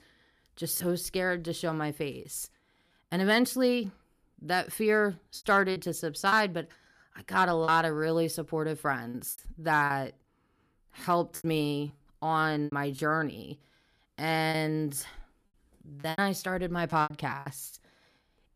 just so scared to show my face. And eventually that fear started to subside, but I got a lot of really supportive friends that helped me on my journey. And then I started my podcast.